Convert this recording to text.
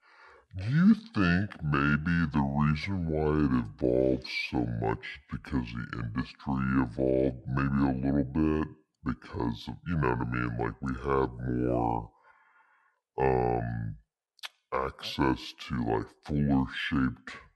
you think maybe the reason why it evolved so much is because the industry evolved maybe a little bit because of you know what I mean like we have more um access to like fuller shaped